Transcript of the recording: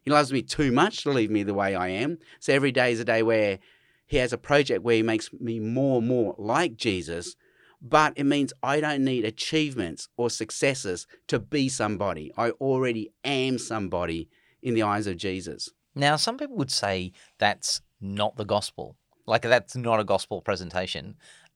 He loves me too much to leave me the way I am. So, every day is a day where He has a project where He makes me more and more like Jesus, but it means I don't need achievements or successes to be somebody. I already am somebody. In the eyes of Jesus. Now, some people would say that's not the gospel, like that's not a gospel presentation.